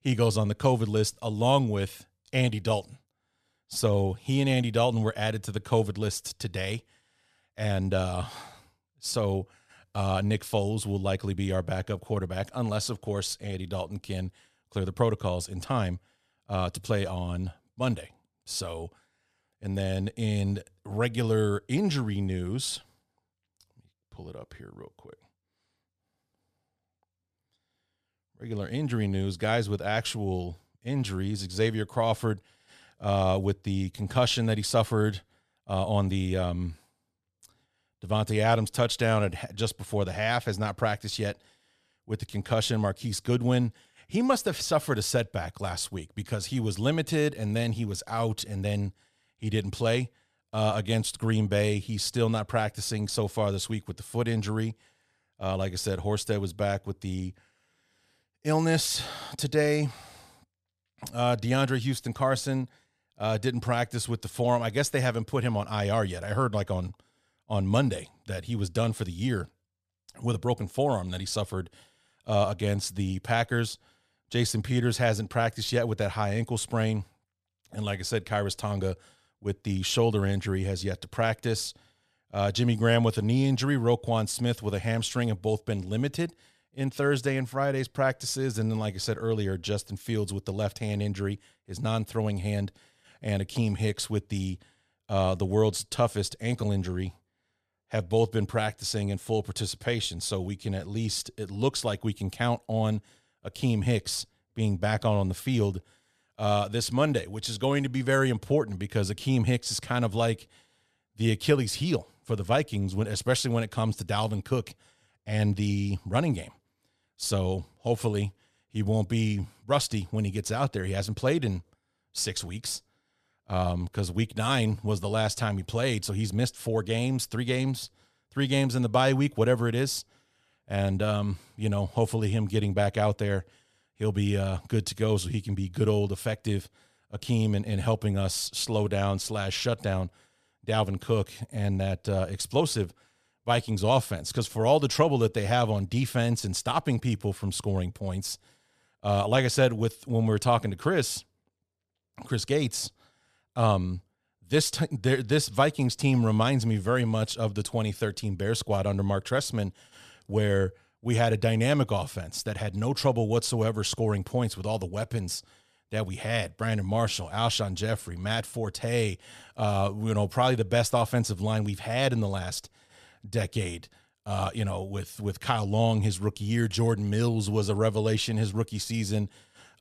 he goes on the COVID list along with Andy Dalton. So he and Andy Dalton were added to the COVID list today, and uh, so uh, Nick Foles will likely be our backup quarterback unless, of course, Andy Dalton can clear the protocols in time uh, to play on Monday. So, and then in regular injury news, let me pull it up here real quick. Regular injury news, guys with actual injuries. Xavier Crawford, uh, with the concussion that he suffered uh, on the um, Devontae Adams touchdown at just before the half, has not practiced yet with the concussion. Marquise Goodwin, he must have suffered a setback last week because he was limited and then he was out and then he didn't play uh, against Green Bay. He's still not practicing so far this week with the foot injury. Uh, like I said, Horstead was back with the. Illness today. Uh, DeAndre Houston Carson uh, didn't practice with the forearm. I guess they haven't put him on IR yet. I heard like on on Monday that he was done for the year with a broken forearm that he suffered uh, against the Packers. Jason Peters hasn't practiced yet with that high ankle sprain. And like I said, Kyris Tonga with the shoulder injury has yet to practice. Uh, Jimmy Graham with a knee injury, Roquan Smith with a hamstring have both been limited. In Thursday and Friday's practices. And then, like I said earlier, Justin Fields with the left hand injury, his non throwing hand, and Akeem Hicks with the, uh, the world's toughest ankle injury have both been practicing in full participation. So we can at least, it looks like we can count on Akeem Hicks being back on, on the field uh, this Monday, which is going to be very important because Akeem Hicks is kind of like the Achilles heel for the Vikings, especially when it comes to Dalvin Cook and the running game. So hopefully he won't be rusty when he gets out there. He hasn't played in six weeks because um, week nine was the last time he played. So he's missed four games, three games, three games in the bye week, whatever it is. And um, you know, hopefully him getting back out there, he'll be uh, good to go so he can be good old, effective, akeem in, in helping us slow down slash shut down Dalvin Cook and that uh, explosive. Vikings offense because for all the trouble that they have on defense and stopping people from scoring points, uh, like I said with when we were talking to Chris, Chris Gates, um, this t- this Vikings team reminds me very much of the 2013 Bear squad under Mark Tressman, where we had a dynamic offense that had no trouble whatsoever scoring points with all the weapons that we had: Brandon Marshall, Alshon Jeffrey, Matt Forte. Uh, you know, probably the best offensive line we've had in the last. Decade, uh, you know, with with Kyle Long, his rookie year. Jordan Mills was a revelation his rookie season,